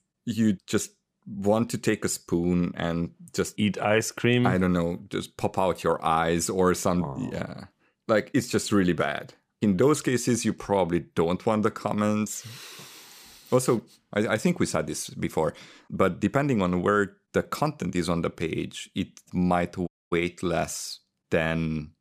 you just want to take a spoon and just eat ice cream. I don't know, just pop out your eyes or something. Oh. Yeah. Like it's just really bad. In those cases, you probably don't want the comments. Also, I think we said this before, but depending on where the content is on the page, it might weight less than,